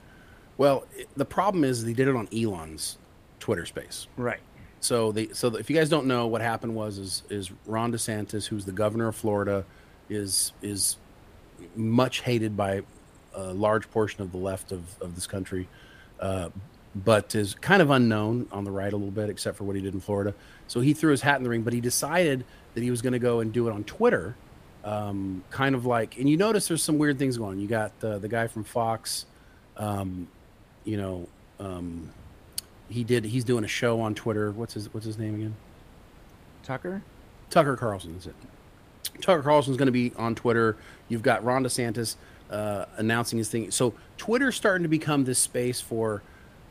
Well, the problem is they did it on Elon's Twitter space, right? So they so if you guys don't know what happened was is is Ron DeSantis, who's the governor of Florida, is is much hated by a large portion of the left of of this country, uh, but is kind of unknown on the right a little bit, except for what he did in Florida. So he threw his hat in the ring, but he decided that he was going to go and do it on Twitter, um, kind of like and you notice there's some weird things going. on. You got the uh, the guy from Fox. Um, you know, um, he did. He's doing a show on Twitter. What's his What's his name again? Tucker. Tucker Carlson is it? Okay. Tucker Carlson's going to be on Twitter. You've got Ron DeSantis uh, announcing his thing. So Twitter's starting to become this space for,